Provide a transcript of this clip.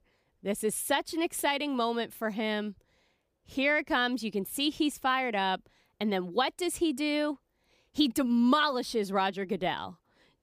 This is such an exciting moment for him. Here it comes. You can see he's fired up. And then what does he do? He demolishes Roger Goodell.